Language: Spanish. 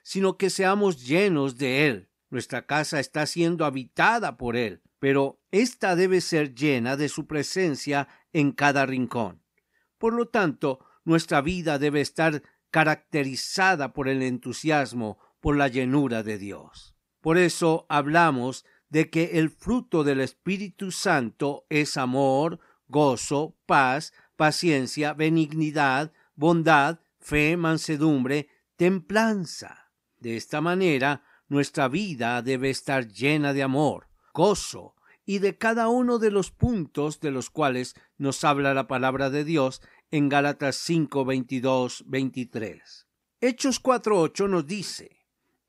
sino que seamos llenos de Él. Nuestra casa está siendo habitada por Él, pero ésta debe ser llena de su presencia en cada rincón. Por lo tanto, nuestra vida debe estar caracterizada por el entusiasmo, por la llenura de Dios. Por eso hablamos de que el fruto del Espíritu Santo es amor, gozo, paz, paciencia, benignidad, bondad, fe, mansedumbre, templanza. De esta manera, nuestra vida debe estar llena de amor, gozo, y de cada uno de los puntos de los cuales nos habla la palabra de Dios, en Gálatas 5, 22, 23. Hechos 4, 8 nos dice,